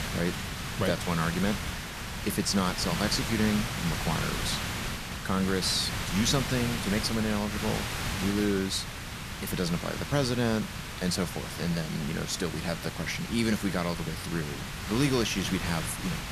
right, right. that's one argument if it's not self-executing and requires congress to do something to make someone ineligible you lose if it doesn't apply to the president and so forth and then you know still we'd have the question even if we got all the way through the legal issues we'd have you know